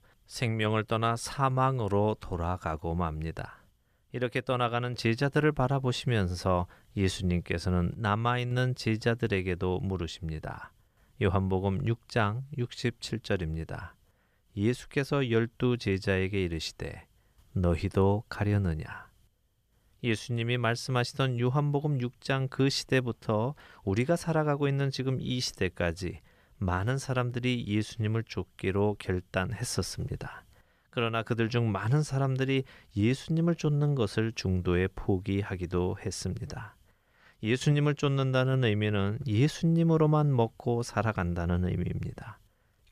생명을 떠나 사망으로 돌아가고 맙니다. 이렇게 떠나가는 제자들을 바라보시면서 예수님께서는 남아있는 제자들에게도 물으십니다. 요한복음 6장 67절입니다. 예수께서 열두 제자에게 이르시되 너희도 가려느냐? 예수님이 말씀하시던 요한복음 6장 그 시대부터 우리가 살아가고 있는 지금 이 시대까지 많은 사람들이 예수님을 죽기로 결단했었습니다. 그러나 그들 중 많은 사람들이 예수님을 쫓는 것을 중도에 포기하기도 했습니다. 예수님을 쫓는다는 의미는 예수님으로만 먹고 살아간다는 의미입니다.